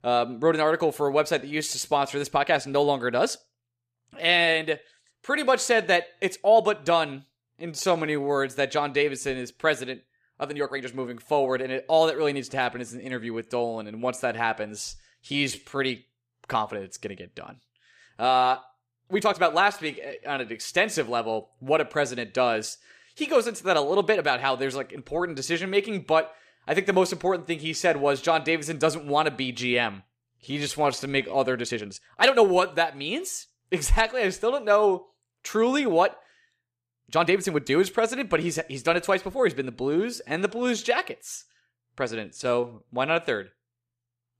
um, wrote an article for a website that used to sponsor this podcast and no longer does. And. Pretty much said that it's all but done in so many words. That John Davidson is president of the New York Rangers moving forward, and it, all that really needs to happen is an interview with Dolan. And once that happens, he's pretty confident it's gonna get done. Uh, we talked about last week on an extensive level what a president does. He goes into that a little bit about how there's like important decision making, but I think the most important thing he said was John Davidson doesn't want to be GM. He just wants to make other decisions. I don't know what that means exactly. I still don't know. Truly what John Davidson would do as president, but he's he's done it twice before. He's been the Blues and the Blues Jackets president. So why not a third?